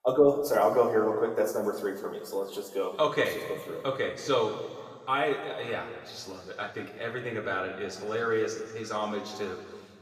go sorry i'll go here real quick that's number three for me so let's just go okay let's just go through it okay so i yeah just love it i think everything about it is hilarious it pays homage to